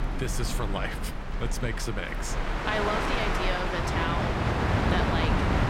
This is for life. Let's make some eggs." I love the idea of a town that like